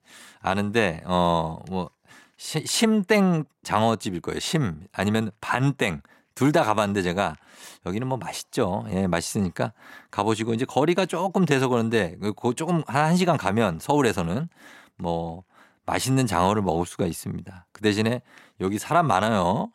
아는데, 어, 뭐, 시, 심땡 장어집일 거예요. 심. 아니면 반땡. 둘다 가봤는데, 제가. 여기는 뭐 맛있죠. 예, 맛있으니까. 가보시고, 이제 거리가 조금 돼서 그런데그 조금 한 시간 가면 서울에서는 뭐, 맛있는 장어를 먹을 수가 있습니다. 그 대신에 여기 사람 많아요.